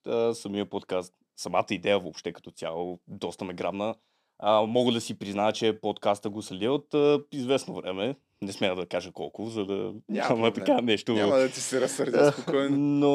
самия подкаст самата идея въобще като цяло доста ме грабна. А, мога да си призная, че подкаста го следи от а, известно време. Не смея да кажа колко, за да няма, не. така нещо. Няма да ти се разсърдя спокойно. Но